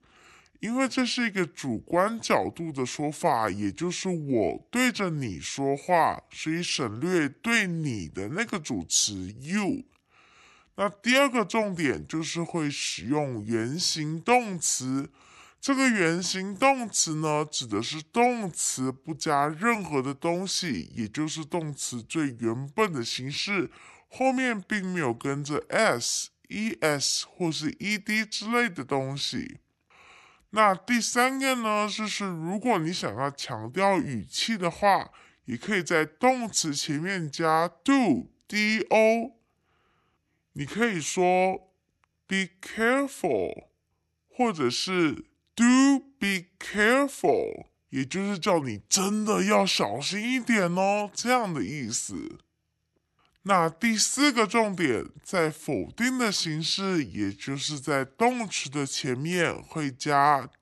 因为这是一个主观角度的说法，也就是我对着你说话，所以省略对你的那个主词 you。那第二个重点就是会使用原形动词。这个原形动词呢，指的是动词不加任何的东西，也就是动词最原本的形式，后面并没有跟着 s、e、s 或是 e、d 之类的东西。那第三个呢，就是如果你想要强调语气的话，也可以在动词前面加 do、d、o。你可以说 be careful，或者是 do be careful，也就是叫你真的要小心一点哦，这样的意思。那第四个重点在否定的形式，也就是在动词的前面会加